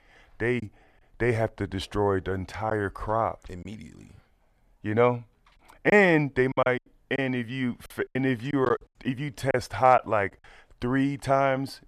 they, they have to destroy the entire crop immediately. you know, and they might, and if you, and if you are, if you test hot like three times